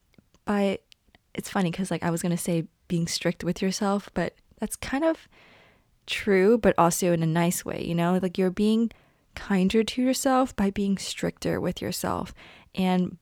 By, it's funny because like I was gonna say being strict with yourself, but that's kind of true, but also in a nice way, you know, like you're being. Kinder to yourself by being stricter with yourself. And